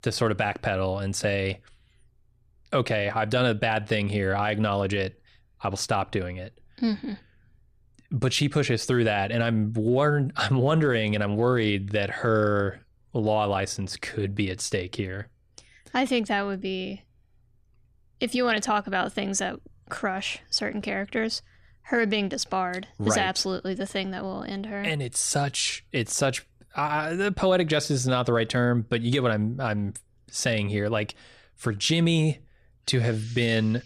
to sort of backpedal and say, okay, I've done a bad thing here. I acknowledge it. I will stop doing it. Mm-hmm. But she pushes through that. And I'm I'm wondering and I'm worried that her law license could be at stake here. I think that would be, if you want to talk about things that crush certain characters her being disbarred is right. absolutely the thing that will end her. And it's such it's such uh, the poetic justice is not the right term, but you get what I'm I'm saying here. Like for Jimmy to have been